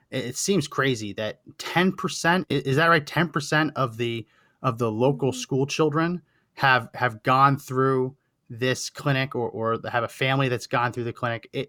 it seems crazy that 10% is that right 10% of the of the local school children have have gone through this clinic, or, or have a family that's gone through the clinic. It,